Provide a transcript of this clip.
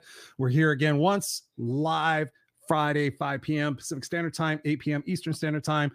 We're here again, once live Friday, 5 p.m. Pacific standard time, 8 p.m. Eastern standard time.